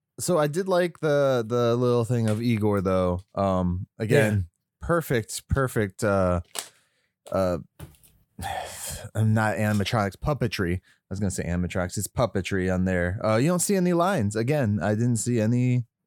so I did like the the little thing of Igor, though. Um, again, yeah. perfect, perfect. Uh, uh, I'm not animatronics puppetry. I was gonna say animatronics. It's puppetry on there. Uh, you don't see any lines again. I didn't see any